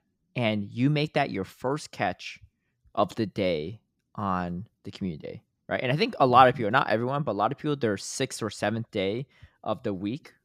and you make that your first catch of the day on the community day right and i think a lot of people not everyone but a lot of people their sixth or seventh day of the week